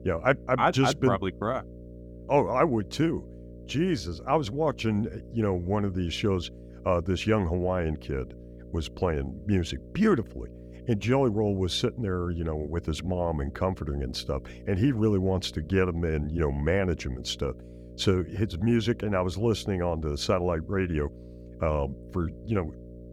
Yeah, I, just I'd just probably cry. Oh, I would too. Jesus, I was watching you know one of these shows, uh, this young Hawaiian kid. Was playing music beautifully, and Jelly Roll was sitting there, you know, with his mom and comforting and stuff. And he really wants to get him in, you know manage him and stuff. So his music, and I was listening on the satellite radio uh, for you know